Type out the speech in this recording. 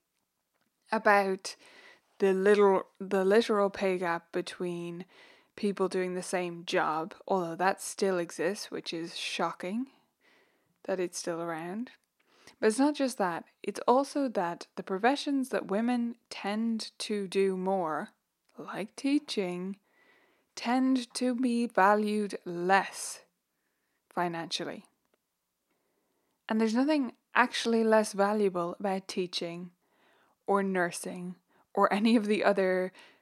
about the, little, the literal pay gap between people doing the same job, although that still exists, which is shocking that it's still around. But it's not just that, it's also that the professions that women tend to do more, like teaching, Tend to be valued less financially. And there's nothing actually less valuable about teaching or nursing or any of the other